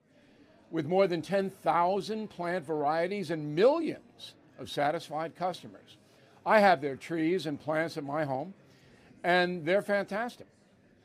with more than 10,000 plant varieties and millions of satisfied customers? I have their trees and plants at my home, and they're fantastic.